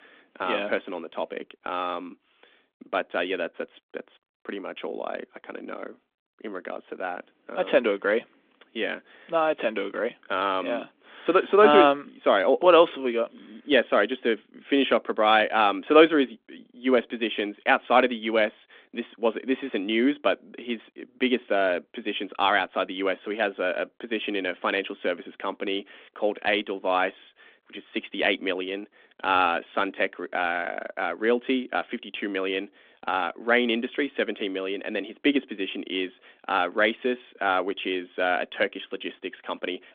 uh, yeah. person on the topic. Um, but uh, yeah, that's that's that's pretty much all I I kind of know in regards to that. Um, I tend to agree. Yeah. No, I tend to agree. Um, yeah. So, th- so those. Are his, um, sorry. Oh, what else have we got? Yeah. Sorry. Just to finish off, Prabhai. Um So those are his U.S. positions outside of the U.S. This was. This isn't news, but his biggest uh, positions are outside the U.S. So he has a, a position in a financial services company called A which is sixty-eight million. Uh, Suntech uh, uh, Realty, uh, fifty-two million. Uh, Rain Industry, 17 million. And then his biggest position is uh, Racis, uh, which is uh, a Turkish logistics company,